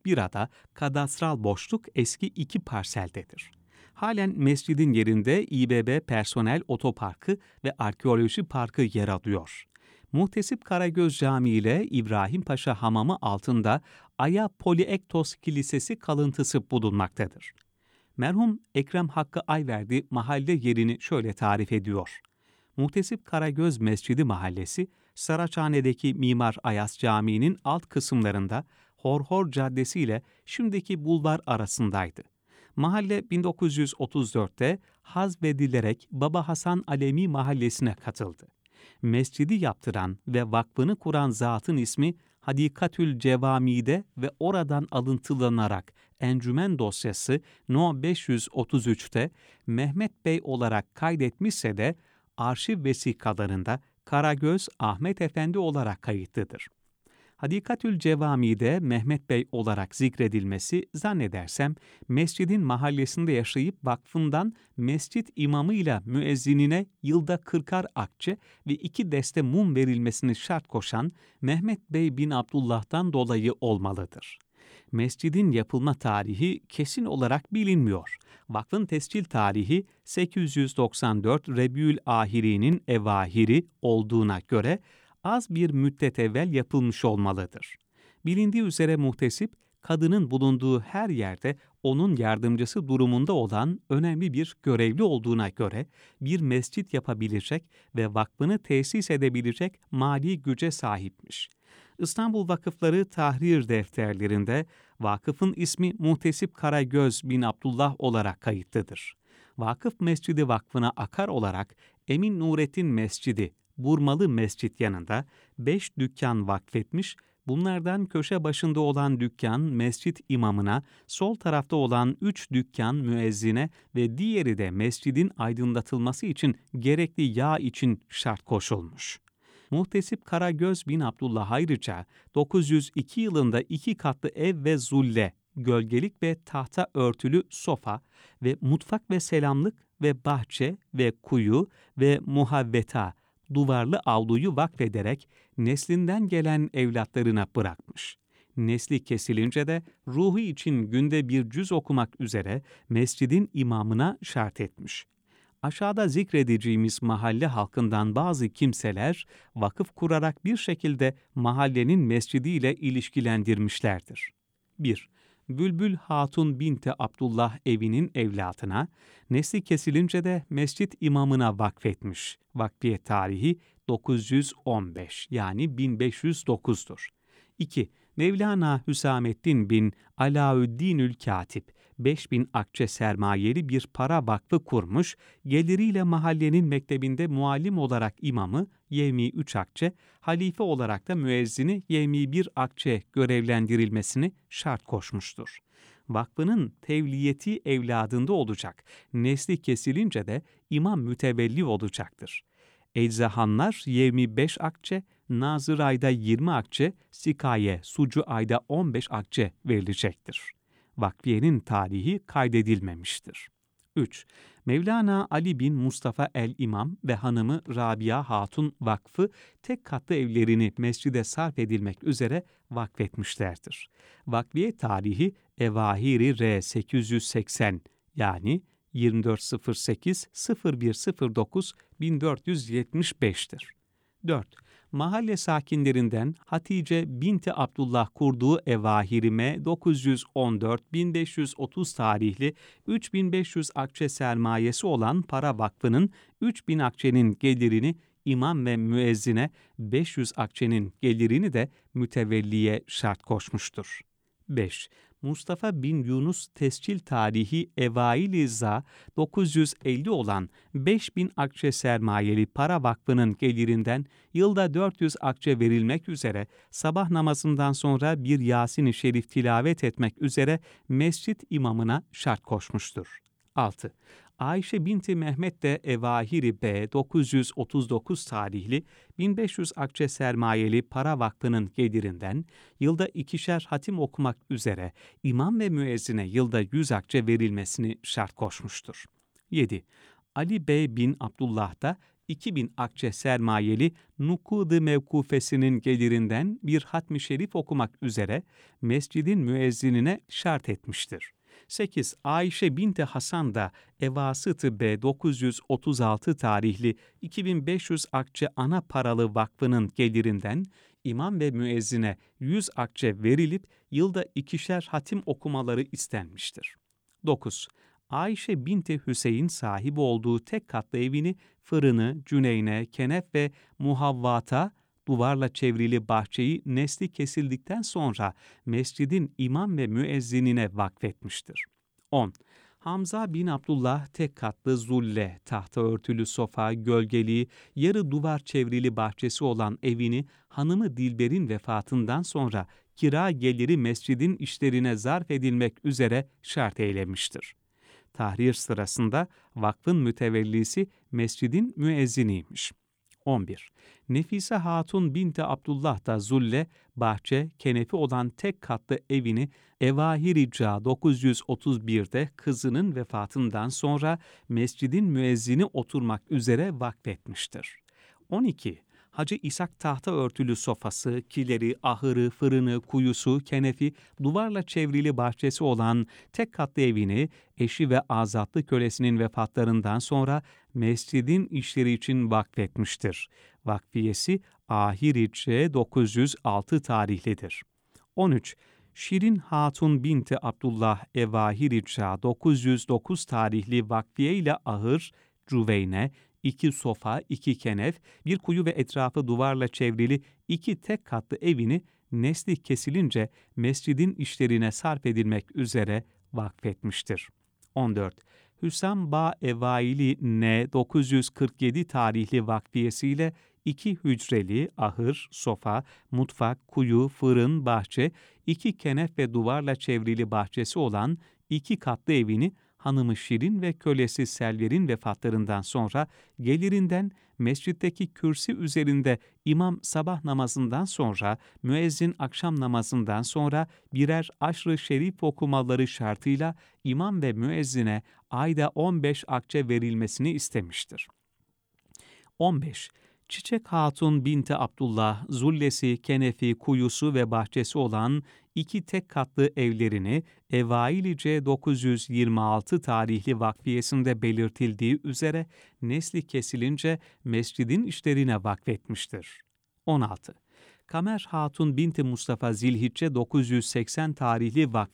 ada kadastral boşluk eski iki parseldedir. Halen mescidin yerinde İBB Personel Otoparkı ve Arkeoloji Parkı yer alıyor. Muhtesip Karagöz Camii ile İbrahim Paşa Hamamı altında Aya Poliektos Kilisesi kalıntısı bulunmaktadır. Merhum Ekrem Hakkı Ayverdi mahalle yerini şöyle tarif ediyor. Muhtesip Karagöz Mescidi Mahallesi Saraçhane'deki Mimar Ayas Camii'nin alt kısımlarında Horhor Caddesi ile şimdiki bulvar arasındaydı. Mahalle 1934'te hazbedilerek Baba Hasan Alemi Mahallesi'ne katıldı mescidi yaptıran ve vakfını kuran zatın ismi Hadikatül Cevami'de ve oradan alıntılanarak Encümen dosyası No 533'te Mehmet Bey olarak kaydetmişse de arşiv vesikalarında Karagöz Ahmet Efendi olarak kayıtlıdır. Hadikatül Cevami'de Mehmet Bey olarak zikredilmesi zannedersem mescidin mahallesinde yaşayıp vakfından mescit imamıyla müezzinine yılda kırkar akçe ve iki deste mum verilmesini şart koşan Mehmet Bey bin Abdullah'tan dolayı olmalıdır. Mescidin yapılma tarihi kesin olarak bilinmiyor. Vakfın tescil tarihi 894 Rebül Ahiri'nin evahiri olduğuna göre az bir müddet evvel yapılmış olmalıdır. Bilindiği üzere muhtesip, kadının bulunduğu her yerde onun yardımcısı durumunda olan önemli bir görevli olduğuna göre bir mescit yapabilecek ve vakfını tesis edebilecek mali güce sahipmiş. İstanbul Vakıfları tahrir defterlerinde vakıfın ismi Muhtesip Karagöz bin Abdullah olarak kayıtlıdır. Vakıf Mescidi Vakfı'na akar olarak Emin Nurettin Mescidi Burmalı Mescit yanında beş dükkan vakfetmiş, bunlardan köşe başında olan dükkan mescit imamına, sol tarafta olan üç dükkan müezzine ve diğeri de mescidin aydınlatılması için gerekli yağ için şart koşulmuş. Muhtesip Karagöz bin Abdullah ayrıca 902 yılında iki katlı ev ve zulle, gölgelik ve tahta örtülü sofa ve mutfak ve selamlık ve bahçe ve kuyu ve muhabbeta, duvarlı avluyu vakfederek neslinden gelen evlatlarına bırakmış. Nesli kesilince de ruhu için günde bir cüz okumak üzere mescidin imamına şart etmiş. Aşağıda zikredeceğimiz mahalle halkından bazı kimseler vakıf kurarak bir şekilde mahallenin mescidiyle ilişkilendirmişlerdir. 1. Bülbül Hatun binte Abdullah evinin evlatına nesli kesilince de mescit imamına vakfetmiş. Vakfiyet tarihi 915 yani 1509'dur. 2 Mevlana Hüsamettin bin Alaüddinül Katip, 5000 akçe sermayeli bir para vakfı kurmuş, geliriyle mahallenin mektebinde muallim olarak imamı, yevmi 3 akçe, halife olarak da müezzini, yevmi bir akçe görevlendirilmesini şart koşmuştur. Vakfının tevliyeti evladında olacak, nesli kesilince de imam mütevelli olacaktır.'' Eczahanlar 25 akçe, Nazır ayda 20 akçe, Sikaye sucu ayda 15 akçe verilecektir. Vakfiyenin tarihi kaydedilmemiştir. 3. Mevlana Ali bin Mustafa el İmam ve hanımı Rabia Hatun Vakfı tek katlı evlerini mescide sarf edilmek üzere vakfetmişlerdir. Vakfiye tarihi Evahiri R. 880 yani 2408 1475tir 4. Mahalle sakinlerinden Hatice Binti Abdullah kurduğu evahirime 914-1530 tarihli 3500 akçe sermayesi olan para vakfının 3000 akçenin gelirini imam ve müezzine 500 akçenin gelirini de mütevelliye şart koşmuştur. 5. Mustafa bin Yunus tescil tarihi Evailiza 950 olan 5000 akçe sermayeli para vakfının gelirinden yılda 400 akçe verilmek üzere sabah namazından sonra bir Yasin-i Şerif tilavet etmek üzere mescit imamına şart koşmuştur. 6. Ayşe Binti Mehmet de Evahiri B. 939 tarihli 1500 akçe sermayeli para vakfının gelirinden yılda ikişer hatim okumak üzere imam ve müezzine yılda 100 akçe verilmesini şart koşmuştur. 7. Ali B. Bin Abdullah da 2000 akçe sermayeli nukud Mevkufesinin gelirinden bir hatmi şerif okumak üzere mescidin müezzinine şart etmiştir. 8. Ayşe binte Hasan da evasıtı B936 tarihli 2500 akçe ana paralı vakfının gelirinden imam ve müezzine 100 akçe verilip yılda ikişer hatim okumaları istenmiştir. 9. Ayşe binte Hüseyin sahibi olduğu tek katlı evini, fırını Cüneyn'e, Kenef ve Muhavvata Duvarla çevrili bahçeyi nesli kesildikten sonra mescidin imam ve müezzinine vakfetmiştir. 10. Hamza bin Abdullah tek katlı zulle tahta örtülü sofa gölgeliği yarı duvar çevrili bahçesi olan evini hanımı Dilber'in vefatından sonra kira geliri mescidin işlerine zarf edilmek üzere şart eylemiştir. Tahrir sırasında vakfın mütevellisi mescidin müezziniymiş. 11. Nefise Hatun Binte Abdullah da Zulle, bahçe, kenefi olan tek katlı evini Evahir-i Caa 931'de kızının vefatından sonra mescidin müezzini oturmak üzere vakfetmiştir. 12. Hacı İshak tahta örtülü sofası, kileri, ahırı, fırını, kuyusu, kenefi, duvarla çevrili bahçesi olan tek katlı evini, eşi ve azatlı kölesinin vefatlarından sonra mescidin işleri için vakfetmiştir. Vakfiyesi Ahirice 906 tarihlidir. 13- Şirin Hatun Binti Abdullah Evahir 909 tarihli vakfiye ile ahır, cüveyne, iki sofa, iki kenef, bir kuyu ve etrafı duvarla çevrili iki tek katlı evini nesli kesilince mescidin işlerine sarf edilmek üzere vakfetmiştir. 14. Hüsam Ba Evaili N. 947 tarihli vakfiyesiyle iki hücreli ahır, sofa, mutfak, kuyu, fırın, bahçe, iki kenef ve duvarla çevrili bahçesi olan iki katlı evini hanımı Şirin ve kölesi Selver'in vefatlarından sonra gelirinden mescitteki kürsi üzerinde imam sabah namazından sonra müezzin akşam namazından sonra birer aşrı şerif okumaları şartıyla imam ve müezzine ayda 15 akçe verilmesini istemiştir. 15. Çiçek Hatun Binti Abdullah, zullesi, kenefi, kuyusu ve bahçesi olan iki tek katlı evlerini evailice 926 tarihli vakfiyesinde belirtildiği üzere nesli kesilince mescidin işlerine vakfetmiştir. 16. Kamer Hatun Binti Mustafa Zilhicce 980 tarihli